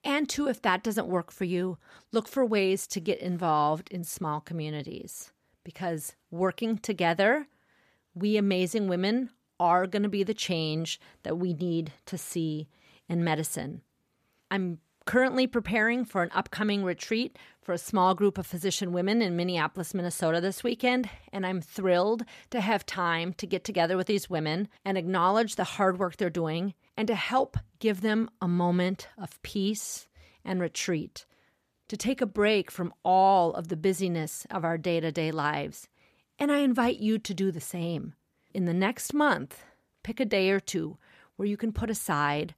and two if that doesn't work for you look for ways to get involved in small communities because working together we amazing women are going to be the change that we need to see in medicine I'm currently preparing for an upcoming retreat for a small group of physician women in Minneapolis, Minnesota this weekend. And I'm thrilled to have time to get together with these women and acknowledge the hard work they're doing and to help give them a moment of peace and retreat, to take a break from all of the busyness of our day to day lives. And I invite you to do the same. In the next month, pick a day or two where you can put aside